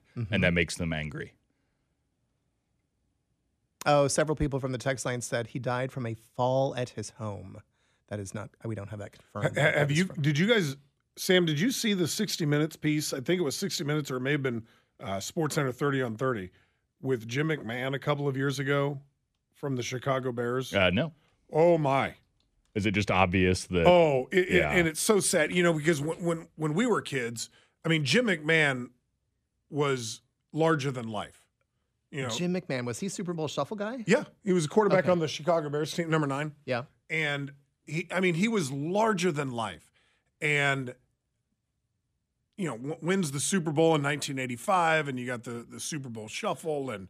and that makes them angry. Oh, several people from the text line said he died from a fall at his home. That is not we don't have that confirmed. Have, have that you firm. did you guys Sam, did you see the sixty minutes piece? I think it was sixty minutes or it may have been uh Sports Center thirty on thirty with Jim McMahon a couple of years ago from the Chicago Bears. Uh, no. Oh my. Is it just obvious that? Oh, it, yeah. it, and it's so sad, you know, because when, when when we were kids, I mean, Jim McMahon was larger than life. You know, Jim McMahon was he Super Bowl Shuffle guy? Yeah, he was a quarterback okay. on the Chicago Bears team, number nine. Yeah, and he, I mean, he was larger than life, and you know, w- wins the Super Bowl in 1985, and you got the the Super Bowl Shuffle, and